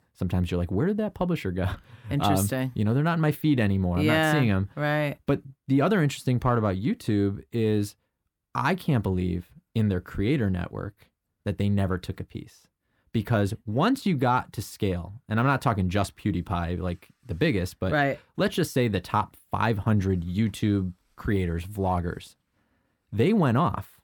sometimes you're like, where did that publisher go? Interesting. Um, you know, they're not in my feed anymore. I'm yeah, not seeing them. Right. But the other interesting part about YouTube is I can't believe in their creator network that they never took a piece. Because once you got to scale, and I'm not talking just PewDiePie, like the biggest, but right. let's just say the top 500 YouTube creators, vloggers, they went off